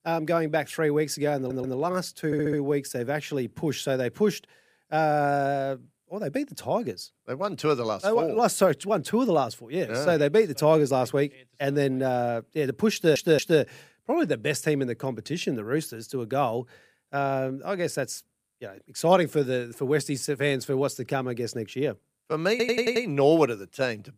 um, going back three weeks ago. In the last two weeks, they've actually pushed. So they pushed. Uh, well, they beat the Tigers. They won two of the last won, four. Last, sorry, won two of the last four. Yeah. yeah. So they beat the Tigers last week, and then uh, yeah, to push the probably the best team in the competition, the Roosters, to a goal. Um, I guess that's you know, exciting for the for Westies fans for what's to come. I guess next year for me, Norwood are the team to